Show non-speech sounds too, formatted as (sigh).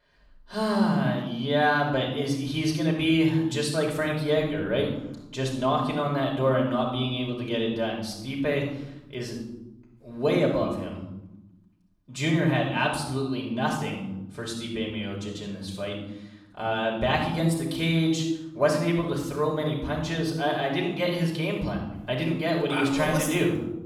Yeah. (sighs) yeah, but is he's going to be just like Frank Yeager, right? Just knocking on that door and not being able to get it done. Stipe is way above him. Junior had absolutely nothing for Stipe Miocic in this fight. Uh, back against the cage wasn't able to throw many punches I, I didn't get his game plan i didn't get what he was uh, what trying was, to do